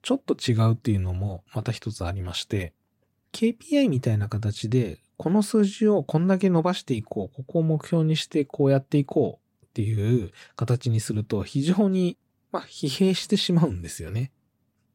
ちょっと違うっていうのもまた一つありまして、KPI みたいな形でこの数字をこんだけ伸ばしていこう、ここを目標にしてこうやっていこうっていう形にすると非常に、まあ、疲弊してしまうんですよね。